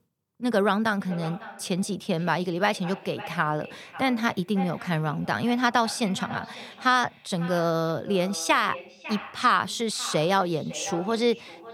那个 round down 可能前几天吧，一个礼拜前就给他了，但他一定没有看 round down，因为他到现场啊，他整个连下一趴是谁要演出，或是